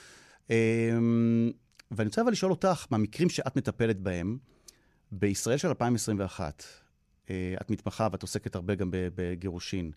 ואני רוצה אבל לשאול אותך מהמקרים מה שאת מטפלת בהם בישראל של 2021. את מתמחה ואת עוסקת הרבה גם בגירושין.